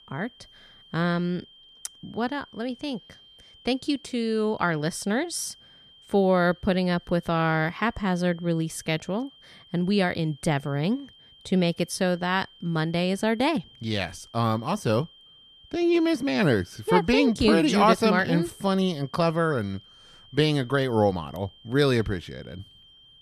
art. Um, what? Else? Let me think. Thank you to our listeners for putting up with our haphazard release schedule, and we are endeavoring to make it so that Monday is our day. Yes. Um Also. Thank you, Miss Manners, for yeah, being you, pretty Judith awesome Martin. and funny and clever and being a great role model. Really appreciated.